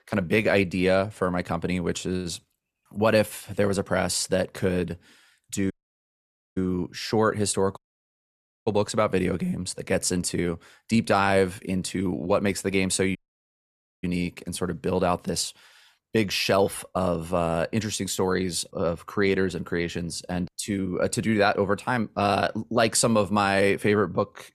kind of big idea for my company, which is what if there was a press that could do short historical books about video games that gets into deep dive into what makes the game so unique and sort of build out this. Big shelf of uh, interesting stories of creators and creations, and to uh, to do that over time, uh, like some of my favorite book